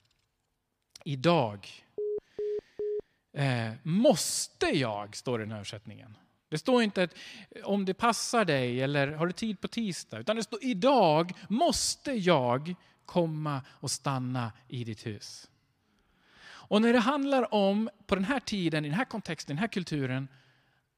Idag eh, måste jag, står i den här översättningen. Det står inte att, om det passar dig eller har du tid på tisdag, utan det står idag måste jag komma och stanna i ditt hus. Och när det handlar om, på den här tiden, i den här kontexten, i den här kulturen,